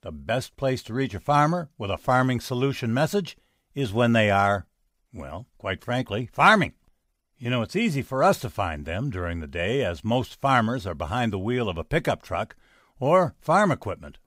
the best place to reach a farmer with a farming solution message is when they are, well, quite frankly, farming. You know, it's easy for us to find them during the day, as most farmers are behind the wheel of a pickup truck. Or farm equipment